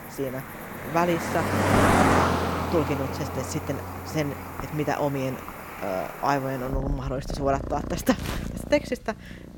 siinä välissä, ja tulkinut sen sitten, sitten sen, että mitä omien, aivojen on ollut mahdollista suodattaa tästä, tästä tekstistä,